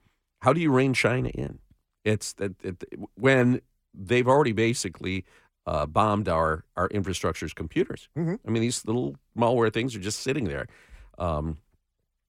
how do you rein China in? It's that it, when they've already basically uh, bombed our our infrastructure's computers. Mm-hmm. I mean, these little malware things are just sitting there. Um,